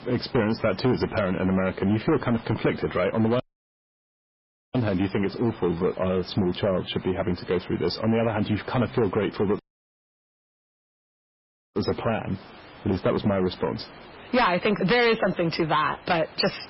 experienced that too as a parent in america and you feel kind of conflicted right on the one hand you think it's awful that a small child should be having to go through this on the other hand you kind of feel grateful that there's a plan at least that was my response yeah i think there is something to that but just